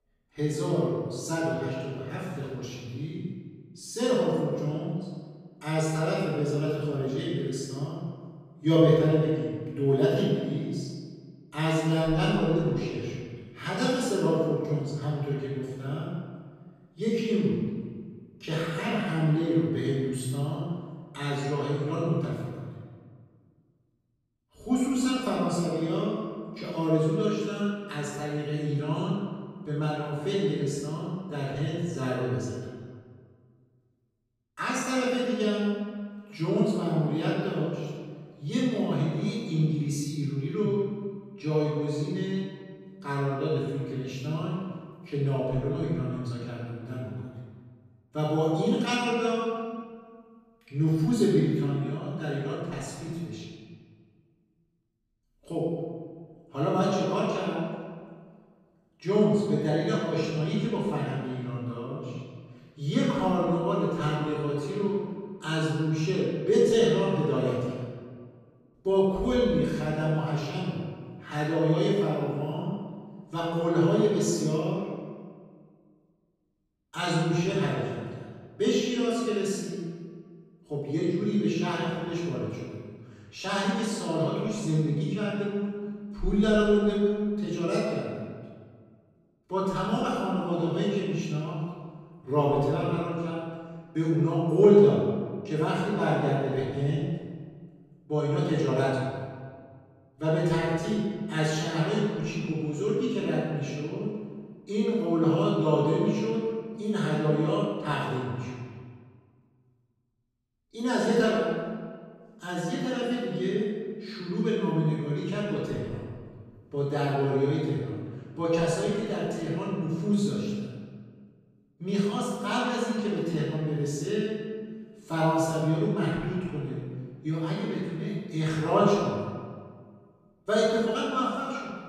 1187 خورشیدی سر هارفورد جونز از طرف وزارت خارجه انگلستان یا بهتره بگیم دولت انگلیس از لندن وارد بوشهر شد هدف سر هارفورد جونز همونطوری که گفتم یکی این بود که هر حمله رو به هندوستان از راه ایران منتفی کنه خصوصا فرانسویا که آرزو داشتن از طریق ایران به منافع انگلستان در هند ضربه بزنن از طرف دیگم جونز معموریت داشت یه معاهده انگلیسی ایرونی رو جایگزین قرارداد فینکنشتاین که ناپلون و ایران امضا کرده بودن بکنه و با این قرارداد نفوذ بریتانیا در ایران تثبیت بشه خب حالا باید چه کار کرد جونز به دلیل آشنایی که با فرهنگ ایران داشت یه کارنوال تبلیغاتی رو از بوشهر به تهران هدایت کرد با کلی خدم و حشم و هدایای فراوان و قولهای بسیار از بوشهر حرکت کرد به شیراز که رسید خب یه جوری به شهر خودش وارد شده بود شهری که سالها توش زندگی کرده بود پول درآورده بود تجارت کرده بود با تمام خانواده هایی که میشناخت رابطه برقرار کرد به اونا قول داد که وقتی برگرده به هند با اینا تجارت کنه و به ترتیب از شهرهای کوچیک و بزرگی که رد میشد این قول ها داده میشد این هدایا تقدیم میشد این از یه طرف از یه طرف دیگه شروع به نامنگاری کرد با تهران با درباری های تهران با کسایی که در تهران نفوذ داشتن میخواست قبل از اینکه به تهران برسه فرانسویا رو محدود کنه یا اگه بتونه اخراج کنه و اتفاقا موفق شد